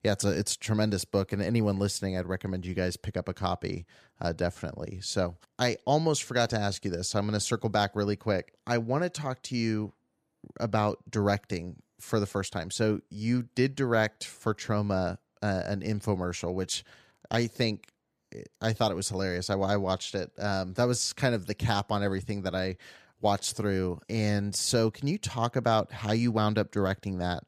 yeah it's a it's a tremendous book and anyone listening i'd recommend you guys pick up a copy uh, definitely so i almost forgot to ask you this so i'm going to circle back really quick i want to talk to you about directing for the first time so you did direct for trauma uh, an infomercial which i think i thought it was hilarious i, I watched it um, that was kind of the cap on everything that i Watch through, and so can you talk about how you wound up directing that?